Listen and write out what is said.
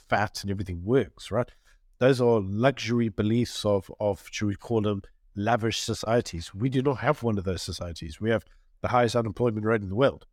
fat and everything works, right? Those are luxury beliefs of of should we call them Lavish societies. We do not have one of those societies. We have the highest unemployment rate in the world.